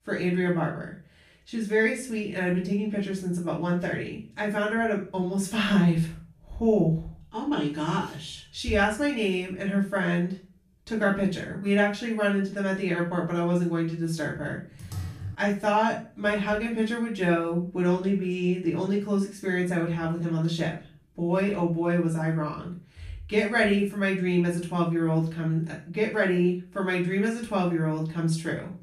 for Andrea Barber. She was very sweet and I'd been taking pictures since about 1.30. I found her at almost five. Oh. Oh my gosh. She asked my name and her friend took our picture. We had actually run into them at the airport, but I wasn't going to disturb her. I thought my hug and picture with Joe would only be the only close experience I would have with him on the ship. Boy, oh boy, was I wrong. Get ready for my dream as a twelve year old comes get ready for my dream as a twelve year old comes true.